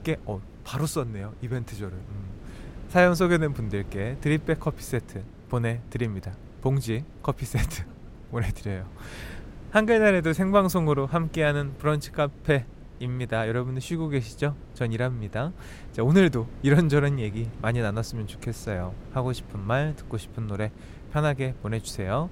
어 바로 썼네요. 이벤트 조를 음. 사연 소개된 분들께 드립백 커피 세트 보내드립니다. 봉지 커피 세트 보내드려요. 한글날에도 생방송으로 함께하는 브런치카페입니다. 여러분들 쉬고 계시죠? 전 일합니다. 자, 오늘도 이런저런 얘기 많이 나눴으면 좋겠어요. 하고 싶은 말, 듣고 싶은 노래 편하게 보내주세요.